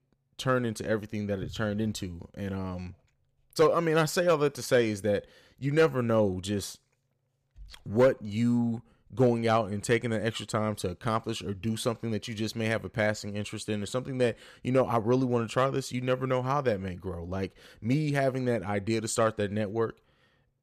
turn into everything that it turned into. And, um, so I mean, I say all that to say is that you never know just what you going out and taking the extra time to accomplish or do something that you just may have a passing interest in, or something that you know I really want to try. This you never know how that may grow. Like me having that idea to start that network,